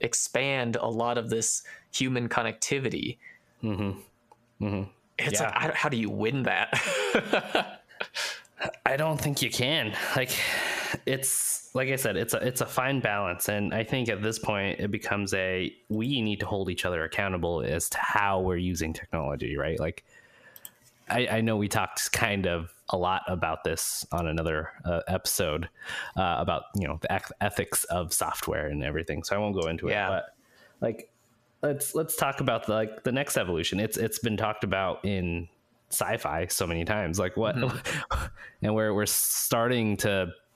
expand a lot of this human connectivity mhm mm-hmm. it's yeah. like I, how do you win that I don't think you can. Like it's like I said, it's a it's a fine balance. And I think at this point it becomes a we need to hold each other accountable as to how we're using technology, right? Like I, I know we talked kind of a lot about this on another uh, episode, uh, about you know, the ethics of software and everything. So I won't go into it, yeah. but like let's let's talk about the like the next evolution. It's it's been talked about in sci-fi so many times. Like what mm-hmm. And where we're starting to